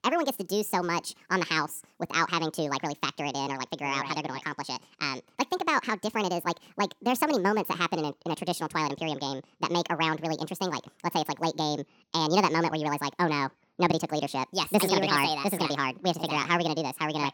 everyone gets to do so much on the house without having to like really factor it in or like figure out right. how they're going right. to accomplish it. Um, like think about how different it is. Like, like there are so many moments that happen in a in a traditional Twilight Imperium game that make a round really interesting. Like, let's say it's like late game, and you know that moment where you realize, like, oh no, nobody took leadership. Yes, this I is going to be gonna hard. Say that. This is yeah. going to be hard. We have to figure exactly. out how are we going to do this. How are we going right.